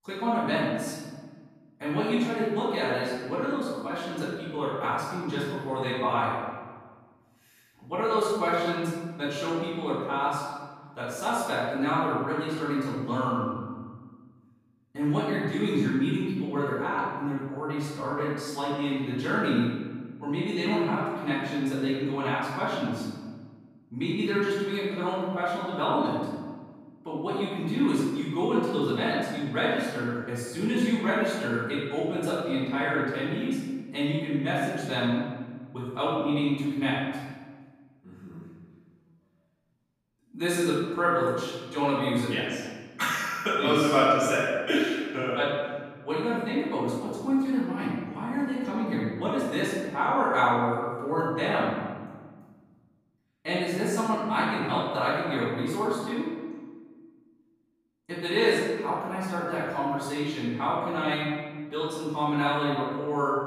Click on events. And what you try to look at is what are those questions that people are asking just before they buy? What are those questions that show people are past that suspect and now they're really starting to learn? and what you're doing is you're meeting people where they're at when they've already started slightly into the journey or maybe they don't have connections that they can go and ask questions maybe they're just doing it for their own professional development but what you can do is you go into those events you register as soon as you register it opens up the entire attendees and you can message them without needing to connect mm-hmm. this is a privilege don't abuse it yes Please. I was about to say. but what you got to think about is what's going through their mind? Why are they coming here? What is this power hour for them? And is this someone I can help that I can be a resource to? If it is, how can I start that conversation? How can I build some commonality rapport